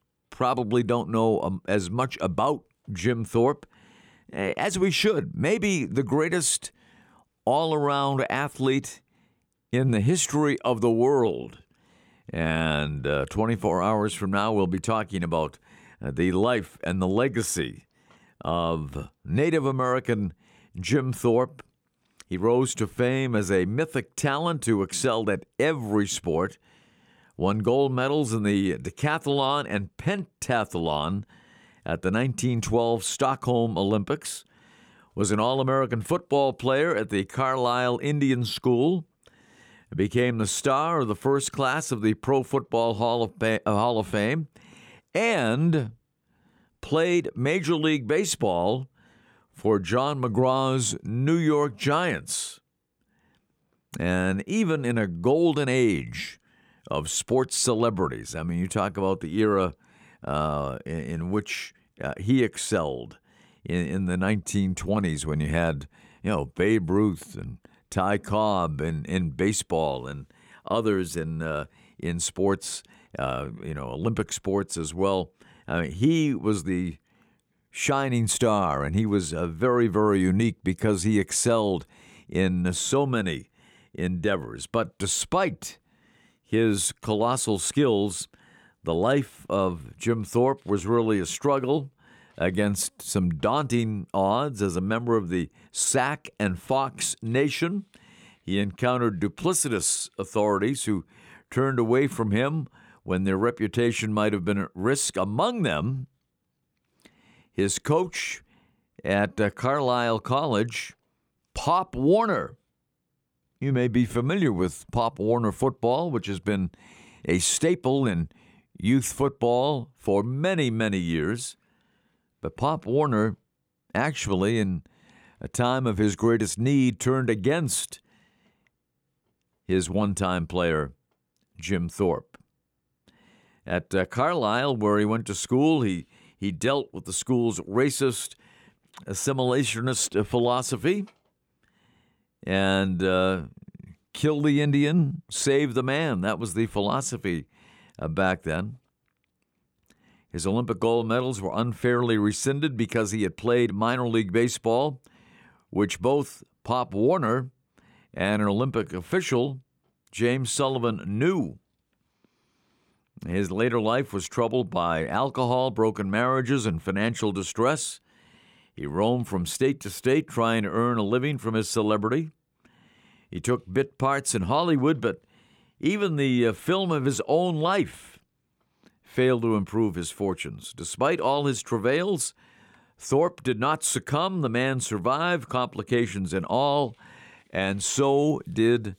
Probably don't know um, as much about Jim Thorpe uh, as we should. Maybe the greatest all around athlete in the history of the world. And uh, 24 hours from now, we'll be talking about uh, the life and the legacy of Native American Jim Thorpe. He rose to fame as a mythic talent who excelled at every sport. Won gold medals in the decathlon and pentathlon at the 1912 Stockholm Olympics was an all-American football player at the Carlisle Indian School became the star of the first class of the Pro Football Hall of, pa- Hall of Fame and played major league baseball for John McGraw's New York Giants and even in a golden age of sports celebrities. I mean, you talk about the era uh, in, in which uh, he excelled in, in the 1920s when you had, you know, Babe Ruth and Ty Cobb in, in baseball and others in, uh, in sports, uh, you know, Olympic sports as well. I mean, he was the shining star and he was a very, very unique because he excelled in so many endeavors. But despite his colossal skills, the life of Jim Thorpe was really a struggle against some daunting odds as a member of the SAC and Fox Nation. He encountered duplicitous authorities who turned away from him when their reputation might have been at risk. Among them, his coach at Carlisle College, Pop Warner. You may be familiar with Pop Warner football, which has been a staple in youth football for many, many years. But Pop Warner actually, in a time of his greatest need, turned against his one time player, Jim Thorpe. At uh, Carlisle, where he went to school, he, he dealt with the school's racist, assimilationist philosophy. And uh, kill the Indian, save the man. That was the philosophy uh, back then. His Olympic gold medals were unfairly rescinded because he had played minor league baseball, which both Pop Warner and an Olympic official, James Sullivan, knew. His later life was troubled by alcohol, broken marriages, and financial distress. He roamed from state to state, trying to earn a living from his celebrity. He took bit parts in Hollywood, but even the film of his own life failed to improve his fortunes. Despite all his travails, Thorpe did not succumb. The man survived complications in all, and so did